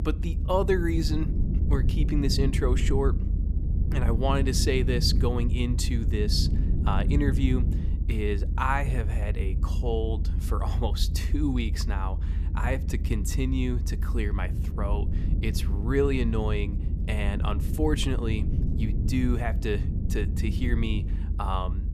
But the other reason we're keeping this intro short, and I wanted to say this going into this uh, interview is I have had a cold for almost two weeks now. I have to continue to clear my throat. It's really annoying. And unfortunately, you do have to to to hear me um,